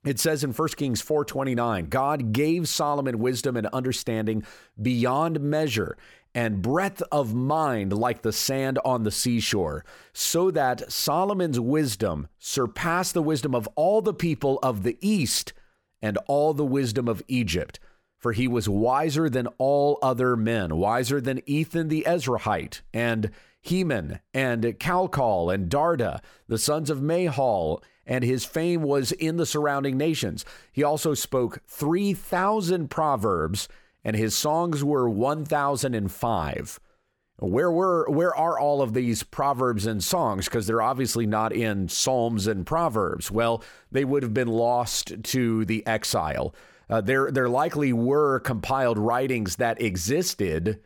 It says in 1 Kings 4:29, God gave Solomon wisdom and understanding beyond measure and breadth of mind like the sand on the seashore, so that Solomon's wisdom surpassed the wisdom of all the people of the east and all the wisdom of Egypt. For he was wiser than all other men, wiser than Ethan the Ezraite, and Heman, and Kalkal, and Darda, the sons of Mahal, and his fame was in the surrounding nations. He also spoke 3,000 proverbs, and his songs were 1,005. Where, were, where are all of these proverbs and songs? Because they're obviously not in Psalms and Proverbs. Well, they would have been lost to the exile. Uh, there there likely were compiled writings that existed